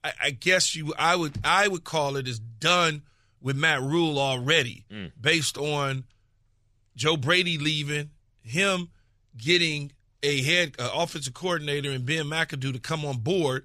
I guess you. I would. I would call it is done with Matt Rule already, mm. based on Joe Brady leaving, him getting a head uh, offensive coordinator and Ben McAdoo to come on board.